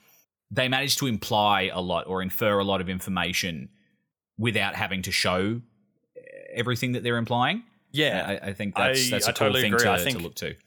they manage to imply a lot or infer a lot of information without having to show everything that they're implying. Yeah, I, I think that's, I, that's a I cool totally thing to, I think to look to.